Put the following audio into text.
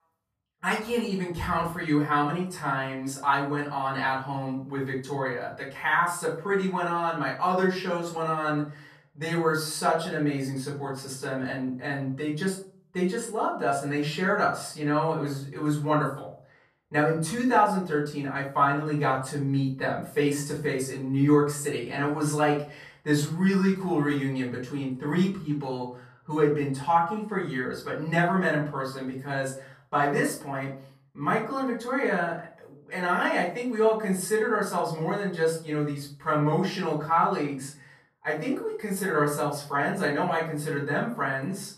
I can't even count for you how many times I went on at home with Victoria. The casts of Pretty went on, my other shows went on. They were such an amazing support system and and they just they just loved us and they shared us, you know. It was it was wonderful. Now in 2013 I finally got to meet them face to face in New York City and it was like this really cool reunion between three people who had been talking for years but never met in person because by this point, Michael and Victoria and I, I think we all considered ourselves more than just, you know, these promotional colleagues. I think we considered ourselves friends. I know I considered them friends.